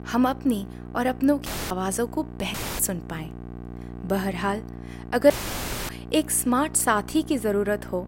हम अपनी और अपनों की आवाज़ों को बेहतर सुन पाए बहरहाल अगर एक स्मार्ट साथी की ज़रूरत हो